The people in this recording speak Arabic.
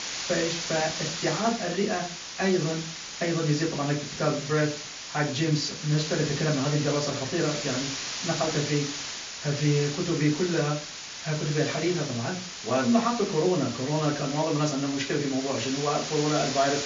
فايش فاستيعاب الرئه ايضا ايضا يزيد طبعا في كتاب بريث حق جيمس نستر يتكلم عن هذه الدراسه الخطيره يعني نقلتها في في كتبي كلها كتبي الحديثه طبعا ولاحظت كورونا كورونا كان معظم الناس أنهم مشكله في موضوع شنو هو كورونا الفيروس